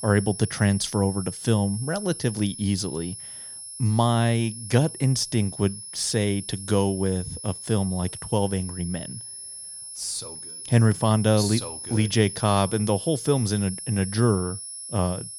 are able to transfer over to film relatively easily. My gut instinct would say to go with a film like 12 Angry Men. So good. Henry Fonda, Lee, so good. Lee J. Cobb, and the whole film's in a, in a juror uh, uh, uh,